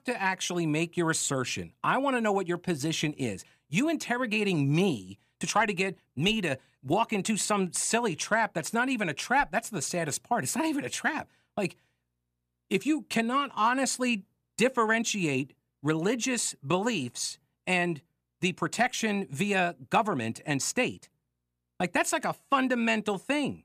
to actually make your assertion. I want to know what your position is. You interrogating me to try to get me to walk into some silly trap that's not even a trap, that's the saddest part. It's not even a trap. Like, if you cannot honestly differentiate. Religious beliefs and the protection via government and state. Like, that's like a fundamental thing,